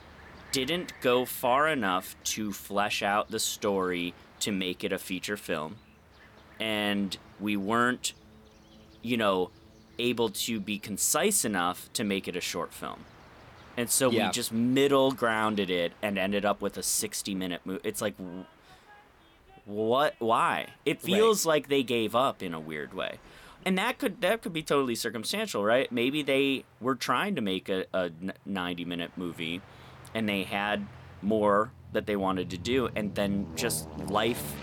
didn't go far enough to flesh out the story to make it a feature film and we weren't you know able to be concise enough to make it a short film and so yeah. we just middle-grounded it and ended up with a 60 minute movie it's like wh- what why it feels right. like they gave up in a weird way and that could that could be totally circumstantial right maybe they were trying to make a 90 minute movie and they had more that they wanted to do, and then just life,